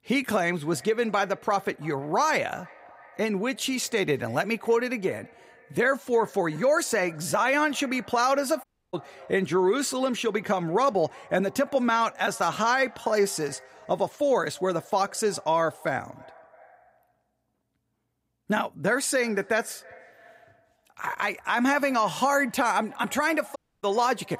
he claims, was given by the prophet Uriah, in which he stated, and let me quote it again Therefore, for your sake, Zion shall be plowed as a field, and Jerusalem shall become rubble, and the Temple Mount as the high places of a forest where the foxes are found. Now, they're saying that that's. I, i'm having a hard time i'm, I'm trying to follow the logic